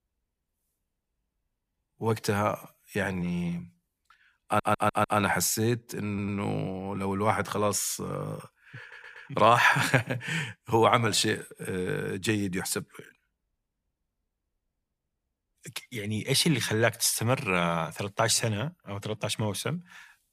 وقتها يعني انا حسيت انه لو الواحد خلاص راح هو عمل شيء جيد يحسب يعني. ايش اللي خلاك تستمر 13 سنه او 13 موسم